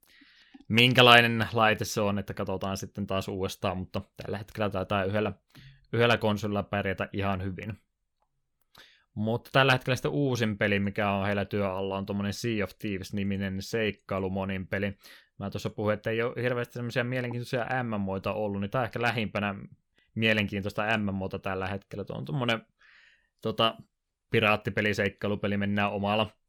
minkälainen laite se on, että katsotaan sitten taas uudestaan, mutta tällä hetkellä taitaa yhdellä, yhdellä konsolilla pärjätä ihan hyvin. Mutta tällä hetkellä sitten uusin peli, mikä on heillä työ on tuommoinen Sea of Thieves-niminen seikkailu peli. Mä tuossa puhuin, että ei ole hirveästi semmoisia mielenkiintoisia MMOita ollut, niin tämä on ehkä lähimpänä mielenkiintoista MMOita tällä hetkellä. Tuo on tuommoinen tota, piraattipeliseikkailupeli, mennään omalla,